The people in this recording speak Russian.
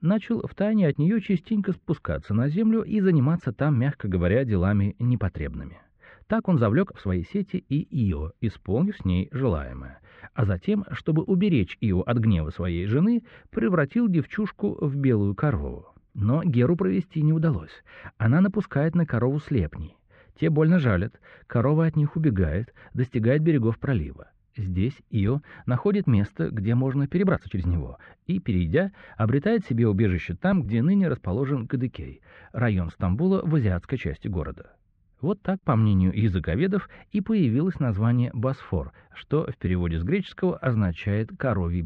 начал втайне от нее частенько спускаться на землю и заниматься там, мягко говоря, делами непотребными. Так он завлек в свои сети и ее, исполнив с ней желаемое. А затем, чтобы уберечь ее от гнева своей жены, превратил девчушку в белую корову. Но Геру провести не удалось. Она напускает на корову слепней. Те больно жалят, корова от них убегает, достигает берегов пролива. Здесь Ио находит место, где можно перебраться через него, и, перейдя, обретает себе убежище там, где ныне расположен Кадыкей, район Стамбула в азиатской части города. Вот так, по мнению языковедов, и появилось название Босфор, что в переводе с греческого означает коровий